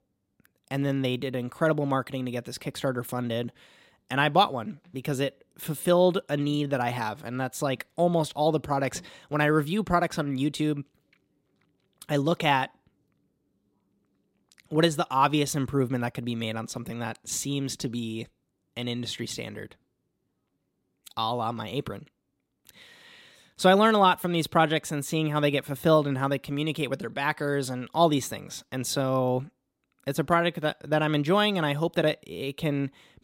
and then they did incredible marketing to get this kickstarter funded and I bought one because it fulfilled a need that I have and that's like almost all the products when I review products on YouTube I look at what is the obvious improvement that could be made on something that seems to be an industry standard all on my apron so I learn a lot from these projects and seeing how they get fulfilled and how they communicate with their backers and all these things. And so it's a product that, that I'm enjoying and I hope that it, it can